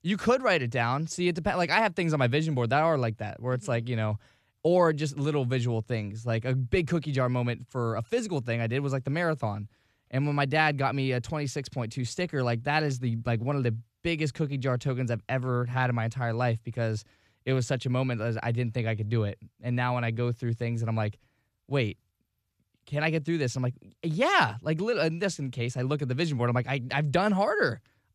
You could write it down. See, it depends like I have things on my vision board that are like that, where it's like, you know or just little visual things like a big cookie jar moment for a physical thing i did was like the marathon and when my dad got me a 26.2 sticker like that is the like one of the biggest cookie jar tokens i've ever had in my entire life because it was such a moment that i didn't think i could do it and now when i go through things and i'm like wait can i get through this i'm like yeah like this in case i look at the vision board i'm like I, i've done harder